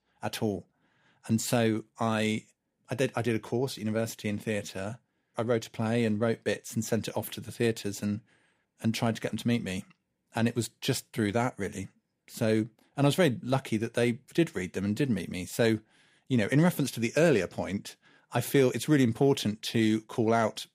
at all. And so i I did, I did a course at university in theatre. I wrote a play and wrote bits and sent it off to the theatres and and tried to get them to meet me. And it was just through that, really. So, and I was very lucky that they did read them and did meet me. So, you know, in reference to the earlier point. I feel it's really important to call out